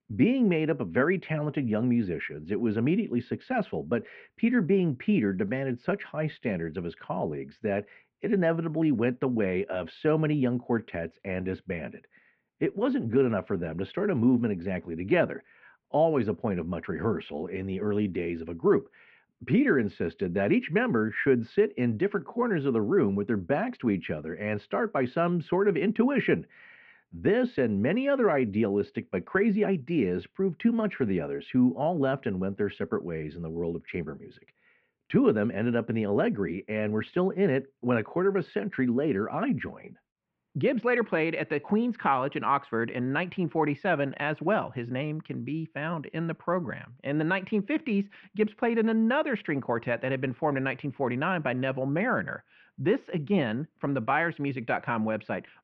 Being made up of very talented young musicians, it was immediately successful, but Peter, being Peter, demanded such high standards of his colleagues that it inevitably went the way of so many young quartets and disbanded. It wasn't good enough for them to start a movement exactly together, always a point of much rehearsal in the early days of a group. Peter insisted that each member should sit in different corners of the room with their backs to each other and start by some sort of intuition. This and many other idealistic but crazy ideas proved too much for the others, who all left and went their separate ways in the world of chamber music. Two of them ended up in the Allegri and were still in it when a quarter of a century later I joined. Gibbs later played at the Queen's College in Oxford in 1947 as well. His name can be found in the program. In the 1950s Gibbs played in another string quartet that had been formed in 1949 by Neville Mariner. This again from the buyersmusic.com website.